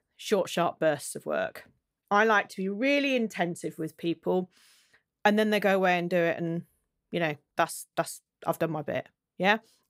short sharp bursts of work i like to be really intensive with people and then they go away and do it and you know that's that's I've done my bit yeah